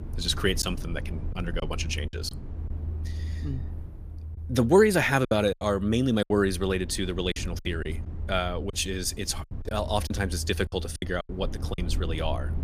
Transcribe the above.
is just create something that can undergo a bunch of changes. Mm. The worries I have about it are mainly my worries related to the relational theory, uh, which is it's oftentimes it's difficult to figure out what the claims really are.